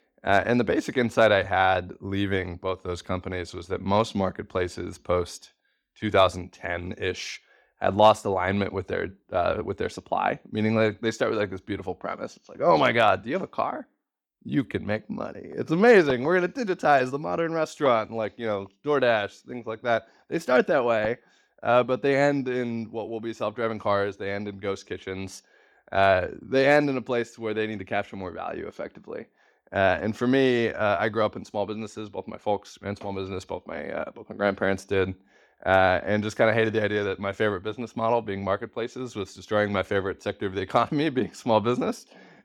Uh, and the basic insight I had leaving both those companies was that most marketplaces, post 2010-ish, had lost alignment with their uh, with their supply. Meaning, like they start with like this beautiful premise: it's like, oh my god, do you have a car? You can make money. It's amazing. We're going to digitize the modern restaurant, like you know, DoorDash, things like that. They start that way. Uh, but they end in what will be self driving cars. They end in ghost kitchens. Uh, they end in a place where they need to capture more value effectively. Uh, and for me, uh, I grew up in small businesses. Both my folks ran small business. Both my, uh, both my grandparents did. Uh, and just kind of hated the idea that my favorite business model, being marketplaces, was destroying my favorite sector of the economy, being small business.